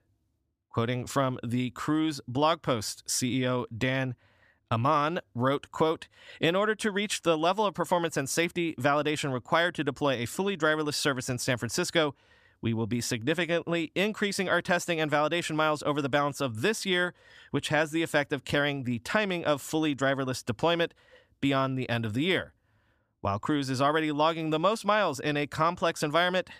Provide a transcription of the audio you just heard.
Quoting from the Cruise blog post, CEO Dan Amon wrote quote, In order to reach the level of performance and safety validation required to deploy a fully driverless service in San Francisco, we will be significantly increasing our testing and validation miles over the balance of this year, which has the effect of carrying the timing of fully driverless deployment beyond the end of the year. While Cruise is already logging the most miles in a complex environment,